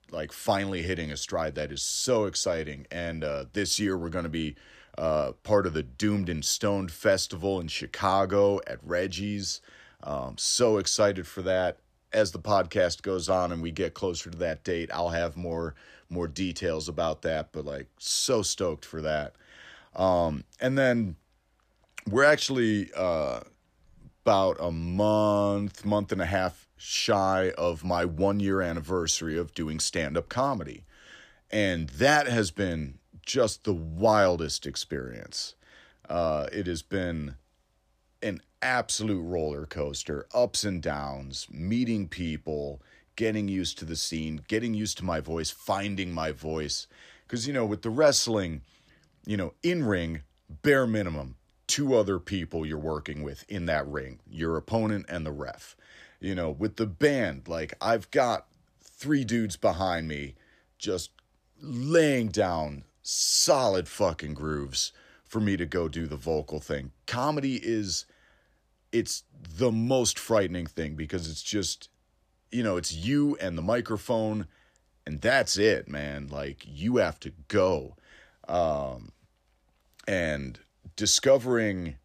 like finally hitting a stride that is so exciting. And uh this year we're gonna be uh, part of the doomed and stoned festival in chicago at reggie's um, so excited for that as the podcast goes on and we get closer to that date i'll have more more details about that but like so stoked for that um, and then we're actually uh, about a month month and a half shy of my one year anniversary of doing stand-up comedy and that has been just the wildest experience. Uh, it has been an absolute roller coaster, ups and downs, meeting people, getting used to the scene, getting used to my voice, finding my voice. Because, you know, with the wrestling, you know, in ring, bare minimum, two other people you're working with in that ring your opponent and the ref. You know, with the band, like I've got three dudes behind me just laying down solid fucking grooves for me to go do the vocal thing. Comedy is it's the most frightening thing because it's just you know, it's you and the microphone and that's it, man. Like you have to go um and discovering